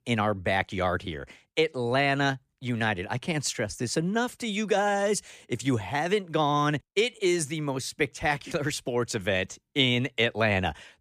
in our backyard here, Atlanta. United. I can't stress this enough to you guys. If you haven't gone, it is the most spectacular sports event in Atlanta.